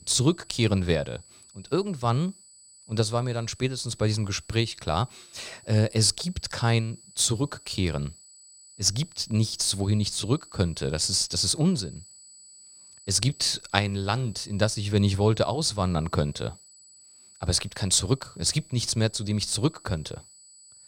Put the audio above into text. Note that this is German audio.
zurückkehren werde. Und irgendwann... Und das war mir dann spätestens bei diesem Gespräch klar. Äh, Es gibt kein Zurückkehren. Es gibt nichts, wohin ich zurück könnte. Das ist ist Unsinn. Es gibt ein Land, in das ich, wenn ich wollte, auswandern könnte. Aber es gibt kein Zurück. Es gibt nichts mehr, zu dem ich zurück könnte.